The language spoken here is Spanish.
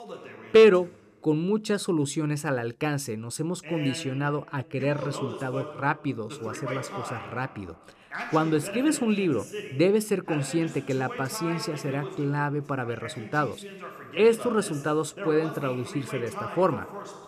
Pero. Con muchas soluciones al alcance, nos hemos condicionado a querer resultados rápidos o hacer las cosas rápido. Cuando escribes un libro, debes ser consciente que la paciencia será clave para ver resultados. Estos resultados pueden traducirse de esta forma: